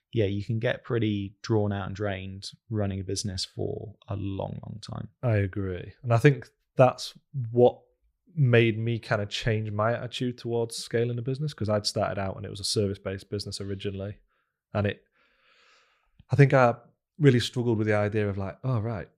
yeah you can get pretty drawn out and drained running a business for a long long time i agree and i think that's what made me kind of change my attitude towards scaling a business because i'd started out and it was a service-based business originally and it i think i really struggled with the idea of like oh right,